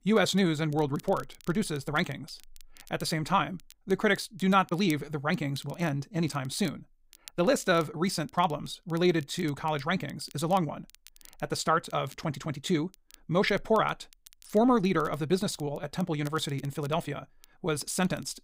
US News and World Report produces the rankings. At the same time, the critics do not believe the rankings will end anytime soon. The list of recent problems related to college rankings is a long one. At the start of 2022, Moshe Porat, former leader of the business school at Temple University in Philadelphia, was sentenced